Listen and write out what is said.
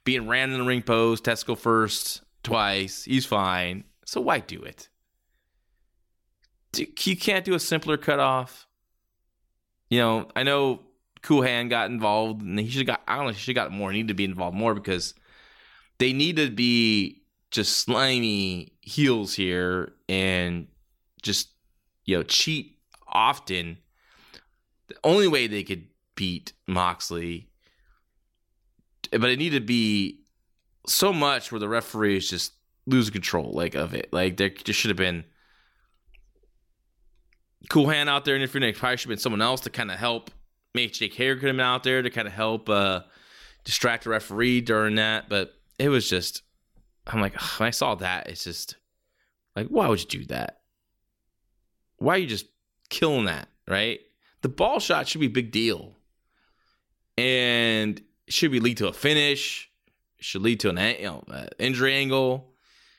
being ran in the ring. Post Tesco first twice. He's fine. So why do it? You can't do a simpler cutoff. You know, I know Kuhan got involved, and he should got. I don't know. He should got more. Need to be involved more because they need to be just slimy heels here and just you know cheat often. The only way they could beat Moxley. But it needed to be so much where the referees just lose control, like of it. Like there just should have been cool hand out there. And if probably should have been someone else to kind of help. make Jake Hair could have been out there to kind of help uh, distract the referee during that. But it was just, I'm like, ugh, when I saw that, it's just like, why would you do that? Why are you just killing that? Right? The ball shot should be a big deal, and. Should we lead to a finish? Should lead to an, you know, an injury angle?